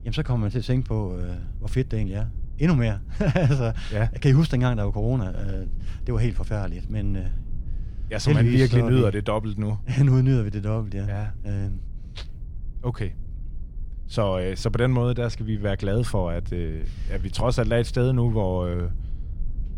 jamen så kommer man til at tænke på, hvor fedt det egentlig er. Endnu mere. altså, ja. jeg Kan I huske dengang, der var corona? det var helt forfærdeligt, men... Ja, så Delvis, man virkelig så nyder vi, det dobbelt nu. Nu nyder vi det dobbelt, ja. ja. Øh. Okay. Så, øh, så på den måde der skal vi være glade for, at, øh, at vi trods alt er et sted nu, hvor øh,